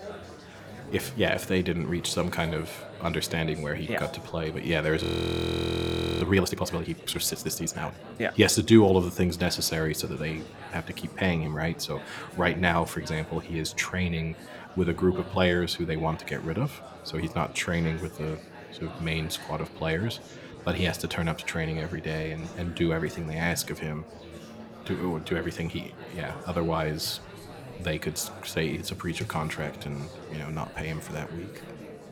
If yeah, if they didn't reach some kind of understanding where he yeah. got to play but yeah there is a realistic possibility he sort of sits this season out. Yeah. He has to do all of the things necessary so that they have to keep paying him, right? So right now for example, he is training with a group of players who they want to get rid of. So he's not training with the sort of main squad of players, but he has to turn up to training every day and and do everything they ask of him, do do everything he yeah, otherwise they could say it's a breach of contract and, you know, not pay him for that week.